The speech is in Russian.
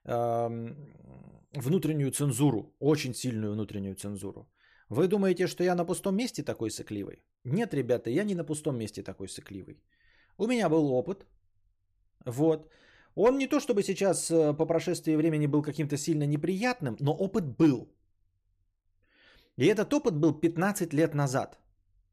внутреннюю цензуру. Очень сильную внутреннюю цензуру. Вы думаете, что я на пустом месте такой сыкливый? Нет, ребята, я не на пустом месте такой сыкливый. У меня был опыт. Вот. Он не то чтобы сейчас по прошествии времени был каким-то сильно неприятным, но опыт был. И этот опыт был 15 лет назад.